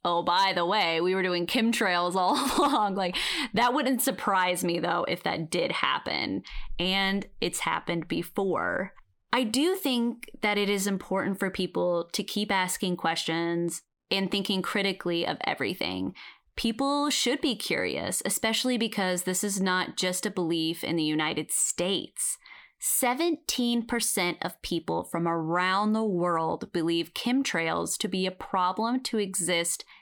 Oh, by the way, we were doing chemtrails all along. like, that wouldn't surprise me though if that did happen. And it's happened before. I do think that it is important for people to keep asking questions and thinking critically of everything. People should be curious, especially because this is not just a belief in the United States. 17% of people from around the world believe chemtrails to be a problem to exist.